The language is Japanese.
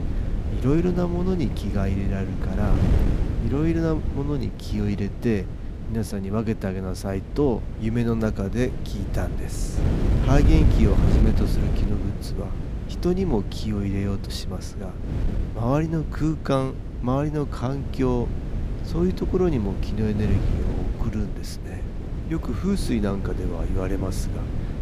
いろいろなものに気が入れられるからいろいろなものに気を入れて皆さんに分けてあげなさいと夢の中で聞いたんです。排気をはじめとする気のグッズは人にも気を入れようとしますが周りの空間周りの環境そういうところにも気のエネルギーを送るんですね。よく風水なんかでは言われますが